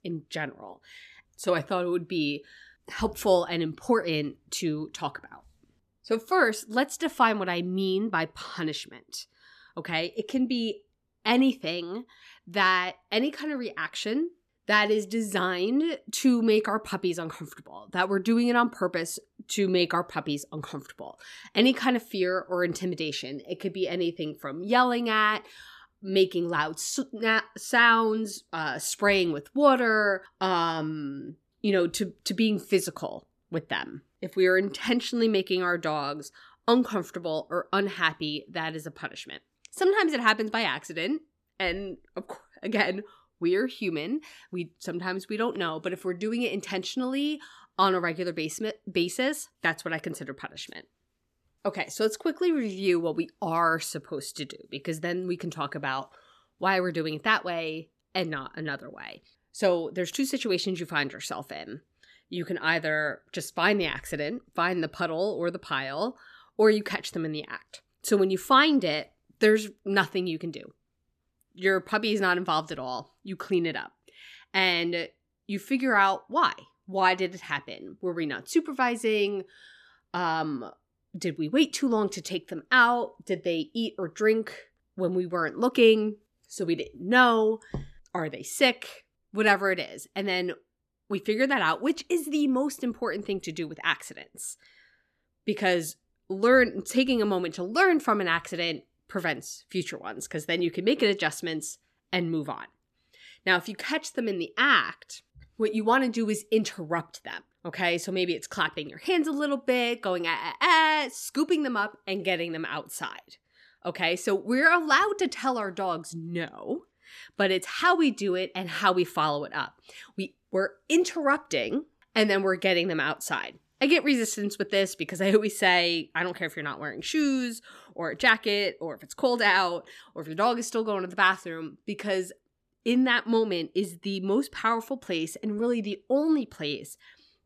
in general so i thought it would be helpful and important to talk about so first let's define what i mean by punishment okay it can be anything that any kind of reaction that is designed to make our puppies uncomfortable. That we're doing it on purpose to make our puppies uncomfortable. Any kind of fear or intimidation, it could be anything from yelling at, making loud sna- sounds, uh, spraying with water, um, you know, to, to being physical with them. If we are intentionally making our dogs uncomfortable or unhappy, that is a punishment. Sometimes it happens by accident. And of course, again, we're human we sometimes we don't know but if we're doing it intentionally on a regular bas- basis that's what i consider punishment okay so let's quickly review what we are supposed to do because then we can talk about why we're doing it that way and not another way so there's two situations you find yourself in you can either just find the accident find the puddle or the pile or you catch them in the act so when you find it there's nothing you can do your puppy is not involved at all. You clean it up and you figure out why. Why did it happen? Were we not supervising? Um, did we wait too long to take them out? Did they eat or drink when we weren't looking? So we didn't know. Are they sick? Whatever it is. And then we figure that out, which is the most important thing to do with accidents. Because learn taking a moment to learn from an accident prevents future ones because then you can make it adjustments and move on. Now if you catch them in the act, what you want to do is interrupt them. Okay. So maybe it's clapping your hands a little bit, going ah-scooping ah, ah, them up and getting them outside. Okay, so we're allowed to tell our dogs no, but it's how we do it and how we follow it up. We we're interrupting and then we're getting them outside. I get resistance with this because I always say I don't care if you're not wearing shoes or a jacket or if it's cold out or if your dog is still going to the bathroom because in that moment is the most powerful place and really the only place